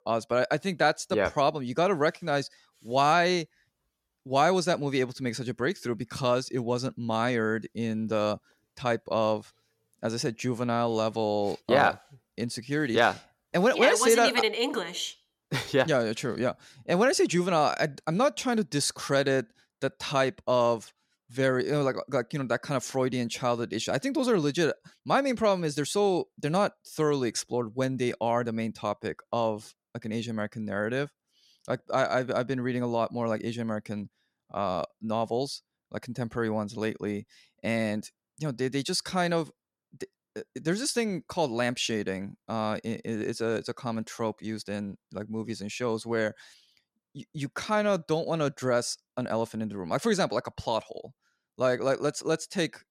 us but i, I think that's the yeah. problem you got to recognize why why was that movie able to make such a breakthrough because it wasn't mired in the type of as i said juvenile level yeah uh, insecurity yeah and what yeah, it wasn't that, even in I, english yeah yeah true yeah and when i say juvenile I, i'm not trying to discredit the type of very you know, like like you know that kind of freudian childhood issue i think those are legit my main problem is they're so they're not thoroughly explored when they are the main topic of like an asian american narrative like i I've, I've been reading a lot more like asian american uh novels like contemporary ones lately and you know they, they just kind of there's this thing called lampshading uh it, it's a it's a common trope used in like movies and shows where you, you kind of don't want to address an elephant in the room like for example like a plot hole like like let's let's take